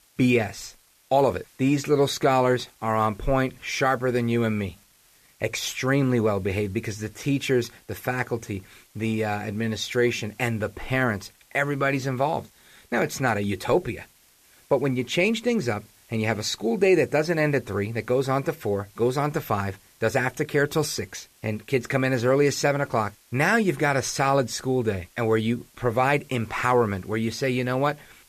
BS. All of it. These little scholars are on point, sharper than you and me. Extremely well behaved because the teachers, the faculty, the uh, administration, and the parents, everybody's involved. Now, it's not a utopia. But when you change things up and you have a school day that doesn't end at three, that goes on to four, goes on to five, does have care till six, and kids come in as early as seven o'clock, now you've got a solid school day and where you provide empowerment, where you say, you know what,